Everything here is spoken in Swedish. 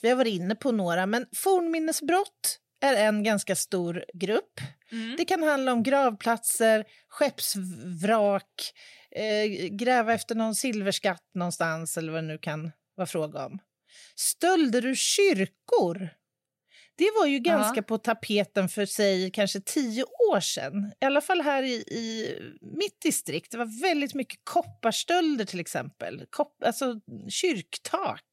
vi har varit inne på några, men fornminnesbrott är en ganska stor grupp. Mm. Det kan handla om gravplatser, skeppsvrak eh, gräva efter någon silverskatt någonstans, eller vad det nu kan vara fråga om. Stölder ur kyrkor det var ju Aha. ganska på tapeten för sig kanske tio år sedan. i alla fall här i, i mitt distrikt. Det var väldigt mycket kopparstölder, till exempel. Kop- alltså